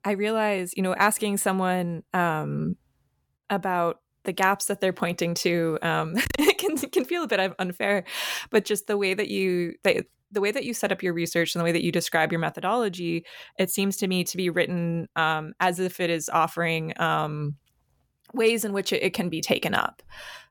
i realized you know asking someone um about the gaps that they're pointing to um, can can feel a bit unfair, but just the way that you the, the way that you set up your research and the way that you describe your methodology, it seems to me to be written um, as if it is offering um, ways in which it, it can be taken up,